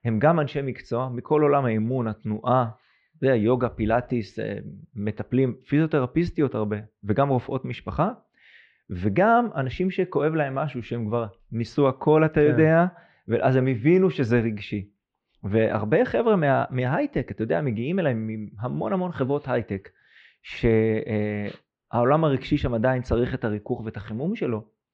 הם גם אנשי מקצוע מכל עולם האמון, התנועה, אתה יוגה, פילאטיס, מטפלים פיזיותרפיסטיות הרבה, וגם רופאות משפחה, וגם אנשים שכואב להם משהו, שהם כבר ניסו הכל, כן. אתה יודע, אז הם הבינו שזה רגשי. והרבה חבר'ה מה, מההייטק, אתה יודע, מגיעים אליי מהמון המון חברות הייטק, שהעולם הרגשי שם עדיין צריך את הריכוך ואת החימום שלו,